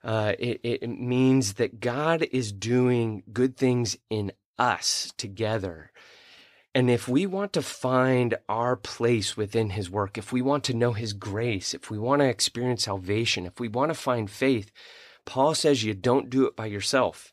Uh, it It means that God is doing good things in us together, and if we want to find our place within His work, if we want to know His grace, if we want to experience salvation, if we want to find faith, Paul says you don't do it by yourself,